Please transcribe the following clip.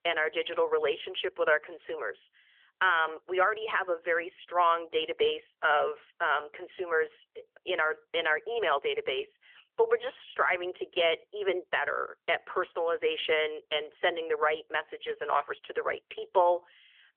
and our digital relationship with our consumers. Um, we already have a very strong database of um, consumers in our in our email database, but we're just striving to get even better at personalization and sending the right messages and offers to the right people.